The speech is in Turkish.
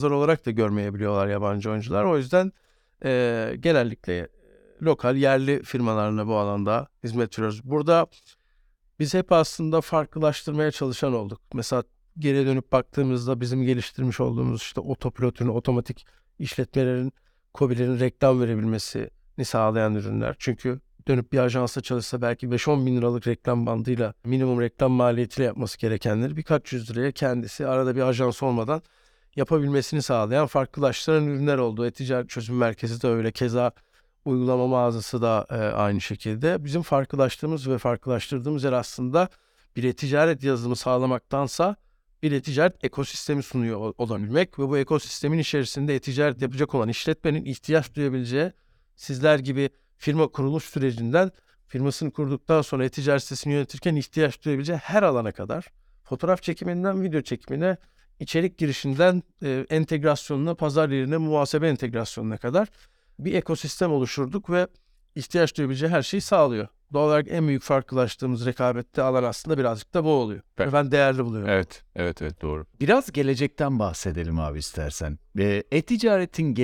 olarak da görmeyebiliyorlar yabancı oyuncular. O yüzden e, genellikle e, lokal, yerli firmalarına bu alanda hizmet veriyoruz. Burada biz hep aslında farklılaştırmaya çalışan olduk. Mesela geriye dönüp baktığımızda bizim geliştirmiş olduğumuz işte otopilotun, otomatik işletmelerin, COBİ'lerin reklam verebilmesini sağlayan ürünler. Çünkü... Dönüp bir ajansa çalışsa belki 5-10 bin liralık reklam bandıyla minimum reklam maliyetiyle yapması gerekenleri... ...birkaç yüz liraya kendisi arada bir ajans olmadan yapabilmesini sağlayan, farklılaştıran ürünler olduğu... ...eticaret çözüm merkezi de öyle, keza uygulama mağazası da e, aynı şekilde. Bizim farklılaştığımız ve farklılaştırdığımız yer aslında bir ticaret yazılımı sağlamaktansa... ...bir ticaret ekosistemi sunuyor o- olabilmek ve bu ekosistemin içerisinde ticaret yapacak olan işletmenin ihtiyaç duyabileceği sizler gibi firma kuruluş sürecinden firmasını kurduktan sonra e-ticaret sitesini yönetirken ihtiyaç duyabileceği her alana kadar fotoğraf çekiminden video çekimine içerik girişinden e, entegrasyonuna pazar yerine muhasebe entegrasyonuna kadar bir ekosistem oluşturduk ve ihtiyaç duyabileceği her şeyi sağlıyor. Doğal olarak en büyük farklılaştığımız rekabette alan aslında birazcık da bu oluyor. Evet. Ve ben değerli buluyorum. Evet, evet, evet doğru. Biraz gelecekten bahsedelim abi istersen. Ee, e-ticaretin